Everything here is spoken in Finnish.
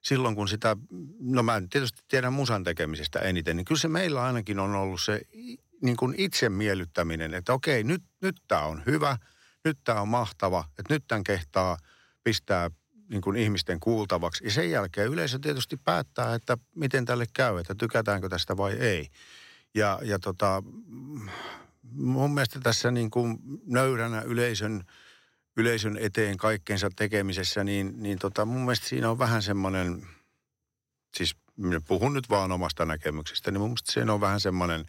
silloin kun sitä, no mä en tietysti tiedä musan tekemisestä eniten, niin kyllä se meillä ainakin on ollut se niin kuin itse miellyttäminen, että okei, nyt, nyt tämä on hyvä, nyt tämä on mahtava, että nyt tämän kehtaa pistää niin kuin ihmisten kuultavaksi. Ja sen jälkeen yleisö tietysti päättää, että miten tälle käy, että tykätäänkö tästä vai ei. Ja, ja tota, mun mielestä tässä niin kuin nöyränä yleisön, yleisön eteen kaikkeensa tekemisessä, niin, niin tota, mun mielestä siinä on vähän semmoinen, siis mä puhun nyt vaan omasta näkemyksestä, niin mun mielestä siinä on vähän semmoinen,